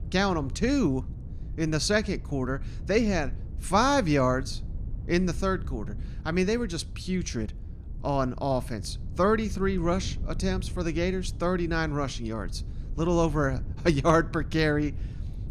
count them two in the second quarter they had 5 yards in the third quarter i mean they were just putrid on offense 33 rush attempts for the gators 39 rushing yards little over a yard per carry